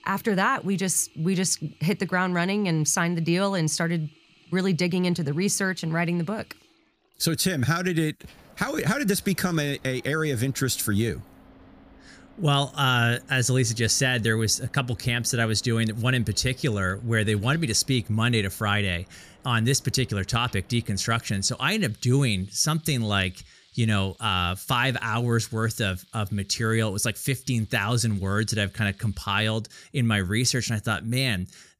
after that, we just we just hit the ground running and signed the deal and started really digging into the research and writing the book. So Tim, how did it how, how did this become a, a area of interest for you? Well, uh, as Elisa just said, there was a couple camps that I was doing. One in particular where they wanted me to speak Monday to Friday on this particular topic, deconstruction. So I ended up doing something like you know uh, five hours worth of of material. It was like fifteen thousand words that I've kind of compiled in my research, and I thought, man,